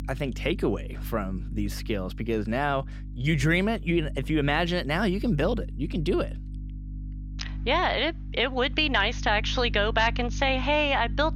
i think takeaway from these skills because now you dream it you if you imagine it now you can build it you can do it yeah it, it would be nice to actually go back and say hey i